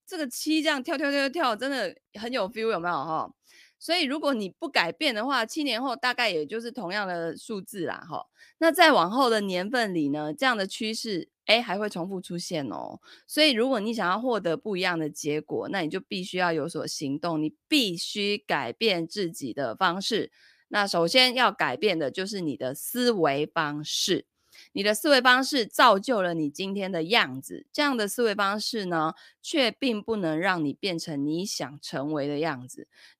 这个七这样跳跳跳跳，真的很有 feel 有没有哈？所以，如果你不改变的话，七年后大概也就是同样的数字啦，哈。那在往后的年份里呢，这样的趋势，哎，还会重复出现哦。所以，如果你想要获得不一样的结果，那你就必须要有所行动，你必须改变自己的方式。那首先要改变的就是你的思维方式。你的思维方式造就了你今天的样子，这样的思维方式呢，却并不能让你变成你想成为的样子